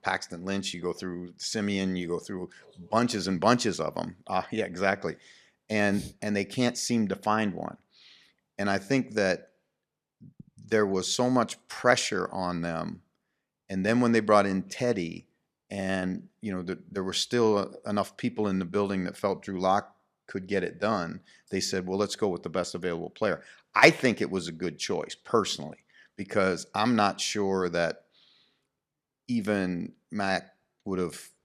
Paxton Lynch, you go through Simeon, you go through bunches and bunches of them. Uh, yeah, exactly. and And they can't seem to find one. And I think that there was so much pressure on them. And then when they brought in Teddy, and you know the, there were still enough people in the building that felt Drew Locke could get it done, they said, "Well, let's go with the best available player." I think it was a good choice personally, because I'm not sure that even Mac would have